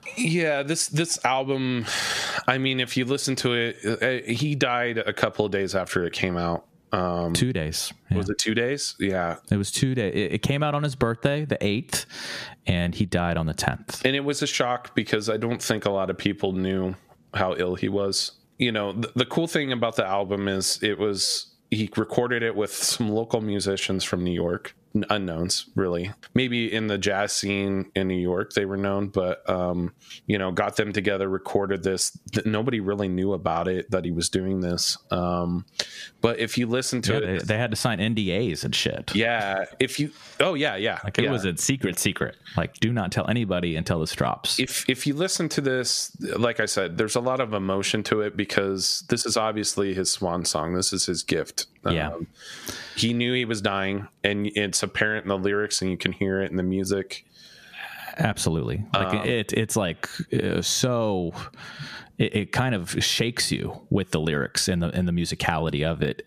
Yeah this this album. I mean, if you listen to it, he died a couple of days after it came out. Um, two days. Yeah. Was it two days? Yeah. It was two days. It came out on his birthday, the 8th, and he died on the 10th. And it was a shock because I don't think a lot of people knew how ill he was. You know, th- the cool thing about the album is it was, he recorded it with some local musicians from New York, unknowns, really. Maybe in the jazz scene in New York, they were known, but. Um, you know, got them together, recorded this. Nobody really knew about it that he was doing this. Um, but if you listen to yeah, they, it, they had to sign NDAs and shit. Yeah. If you, oh yeah, yeah, like it yeah. was a secret, secret. Like, do not tell anybody until this drops. If if you listen to this, like I said, there's a lot of emotion to it because this is obviously his swan song. This is his gift. Um, yeah. He knew he was dying, and it's apparent in the lyrics, and you can hear it in the music. Absolutely, like um, it. It's like uh, so. It, it kind of shakes you with the lyrics and the and the musicality of it,